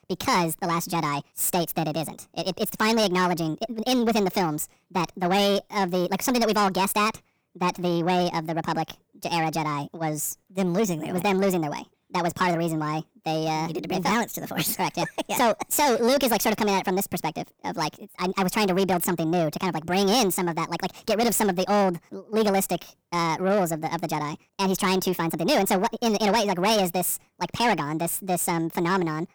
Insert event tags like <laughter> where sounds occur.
because the last jedi states that it isn't it, it, it's finally acknowledging it, in within the films that the way of the like something that we've all guessed at that the way of the republic era jedi was them losing their was way. them losing their way that was part of the reason why they he uh, did to bring balance to the force. Correct, yeah. <laughs> yeah. So, so Luke is like sort of coming at it from this perspective of like, it's, I, I was trying to rebuild something new to kind of like bring in some of that like like get rid of some of the old legalistic uh, rules of the of the Jedi, and he's trying to find something new. And so, what in in a way like Ray is this like paragon, this this um phenomenon